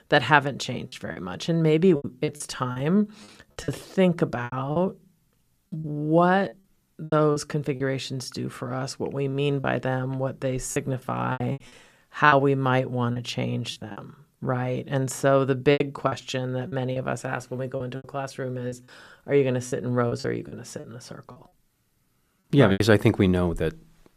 that haven't changed very much and maybe it's time to think about what those configurations do for us what we mean by them what they signify how we might want to change them right and so the big question that many of us ask when we go into a classroom is are you going to sit in rows or are you going to sit in a circle yeah because i think we know that